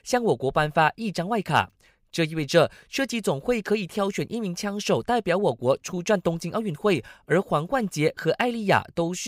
向我国颁发一张外卡。这意味着射击总会可以挑选一名枪手代表我国出战东京奥运会，而黄冠杰和艾莉亚都